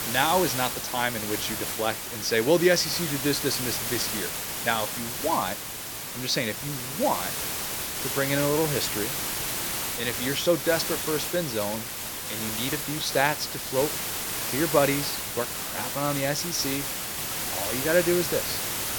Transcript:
Now is not the time in which you deflect and say, well, the SEC did this, this, and this this year. Now, if you want, I'm just saying, if you want to bring in a little history, and if you're so desperate for a spin zone and you need a few stats to float to your buddies who are crapping on the sec all you got to do is this